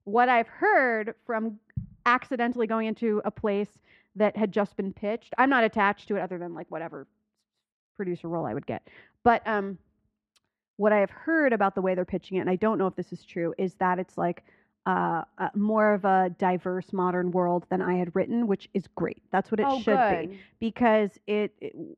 what I've heard from accidentally going into a place that had just been pitched. I'm not attached to it other than like whatever producer role I would get. But um what I have heard about the way they're pitching it, and I don't know if this is true, is that it's like uh, uh, more of a diverse modern world than I had written, which is great. That's what it oh, should good. be. Because it,